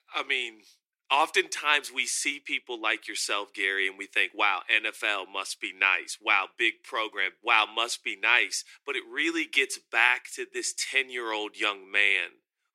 I mean, Oftentimes we see people like yourself, Gary, and we think, wow, NFL must be nice. Wow, big program. Wow, must be nice. But it really gets back to this 10 year old young man